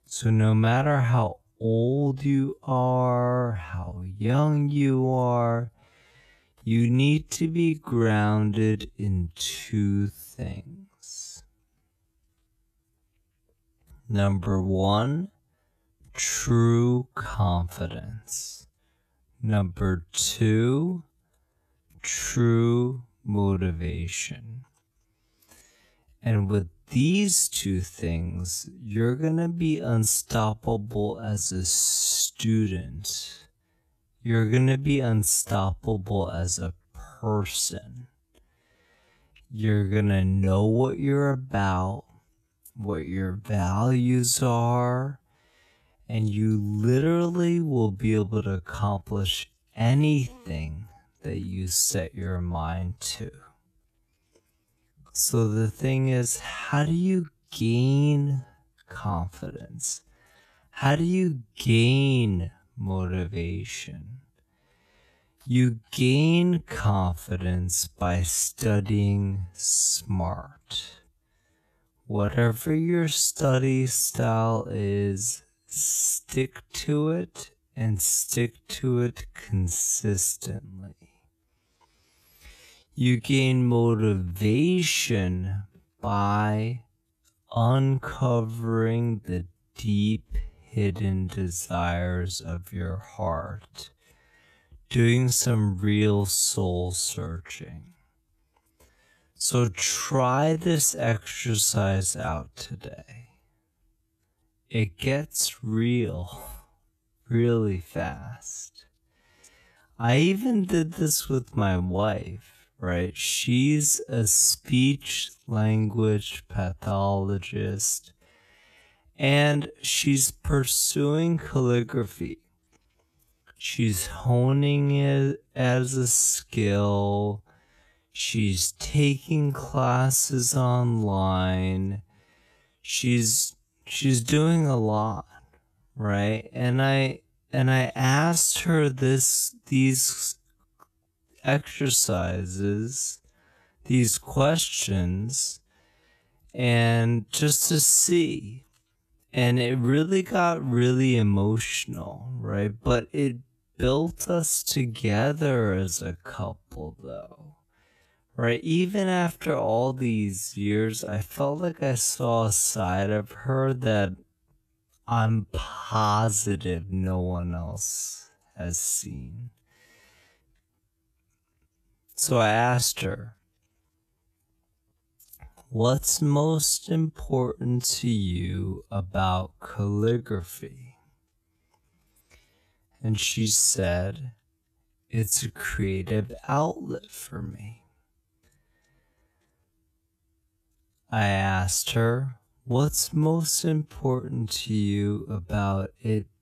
So, no matter how old you are, how young you are, you need to be grounded in two things. Number one, true confidence. Number two, true motivation. And with these two things, you're going to be unstoppable as a student. You're going to be unstoppable as a person. You're going to know what you're about, what your values are, and you literally will be able to accomplish anything that you set your mind to. So the thing is how do you gain confidence? How do you gain motivation? You gain confidence by studying smart. Whatever your study style is, stick to it and stick to it consistently you gain motivation by uncovering the deep hidden desires of your heart doing some real soul searching so try this exercise out today it gets real really fast i even did this with my wife right she's a speech language pathologist and she's pursuing calligraphy she's honing it as a skill she's taking classes online she's she's doing a lot right and i and i asked her this these Exercises, these questions, and just to see. And it really got really emotional, right? But it built us together as a couple, though, right? Even after all these years, I felt like I saw a side of her that I'm positive no one else has seen. So I asked her, What's most important to you about calligraphy? And she said, It's a creative outlet for me. I asked her, What's most important to you about it